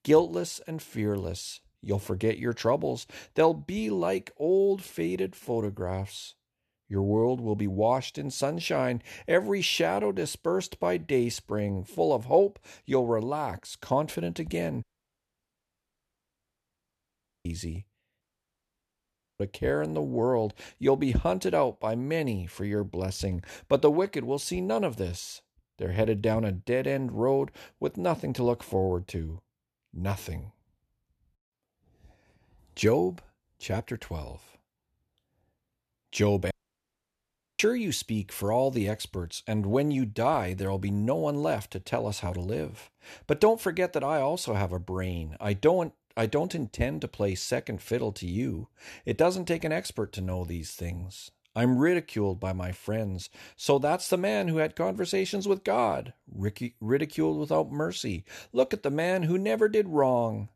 guiltless and fearless you'll forget your troubles. they'll be like old faded photographs. your world will be washed in sunshine, every shadow dispersed by day spring, full of hope. you'll relax, confident again. easy, without a care in the world. you'll be hunted out by many for your blessing, but the wicked will see none of this. they're headed down a dead end road with nothing to look forward to. nothing job chapter 12 job sure you speak for all the experts and when you die there'll be no one left to tell us how to live but don't forget that i also have a brain i don't i don't intend to play second fiddle to you it doesn't take an expert to know these things i'm ridiculed by my friends so that's the man who had conversations with god ridiculed without mercy look at the man who never did wrong